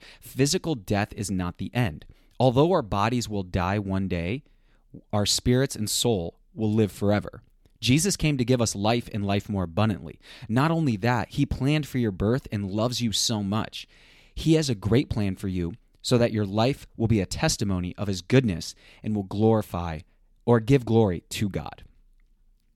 physical death is not the end. Although our bodies will die one day, our spirits and soul will live forever. Jesus came to give us life and life more abundantly. Not only that, he planned for your birth and loves you so much. He has a great plan for you. So that your life will be a testimony of his goodness and will glorify or give glory to God.